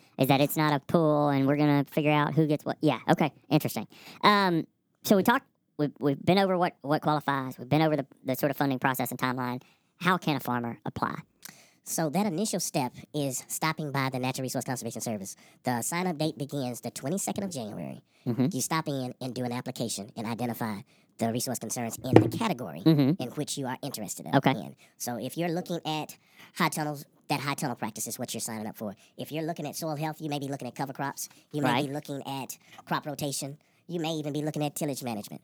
Is that it's not a pool, and we're gonna figure out who gets what. Yeah, okay, interesting. Um, so we talked. We we've, we've been over what what qualifies. We've been over the the sort of funding process and timeline. How can a farmer apply? So that initial step is stopping by the Natural Resource Conservation Service. The sign up date begins the twenty-second of January. Mm-hmm. You stop in and do an application and identify the resource concerns in the category mm-hmm. in which you are interested okay. in. So if you're looking at high tunnels, that high tunnel practice is what you're signing up for. If you're looking at soil health, you may be looking at cover crops. You may right. be looking at crop rotation. You may even be looking at tillage management.